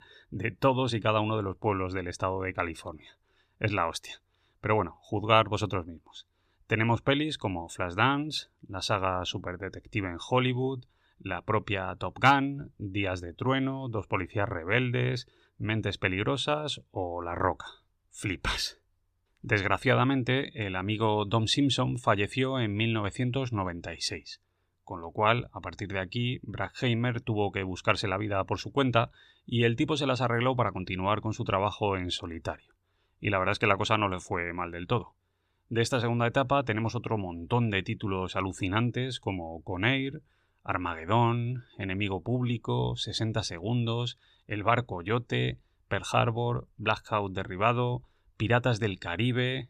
de todos y cada uno de los pueblos del estado de California. Es la hostia. Pero bueno, juzgar vosotros mismos. Tenemos pelis como Flash Dance, la saga Super Detective en Hollywood, la propia Top Gun, Días de Trueno, Dos Policías Rebeldes, Mentes Peligrosas o La Roca. Flipas. Desgraciadamente, el amigo Dom Simpson falleció en 1996, con lo cual, a partir de aquí, Brackheimer tuvo que buscarse la vida por su cuenta y el tipo se las arregló para continuar con su trabajo en solitario. Y la verdad es que la cosa no le fue mal del todo. De esta segunda etapa, tenemos otro montón de títulos alucinantes como con Air, Armagedón, Enemigo Público, 60 Segundos, El Barco Yote, Pearl Harbor, Blackout Derribado. Piratas del Caribe,